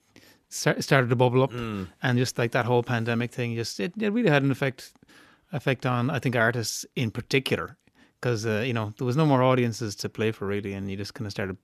started to bubble up. Mm. And just like that whole pandemic thing, just it, it really had an effect effect on I think artists in particular because uh, you know there was no more audiences to play for really, and you just kind of started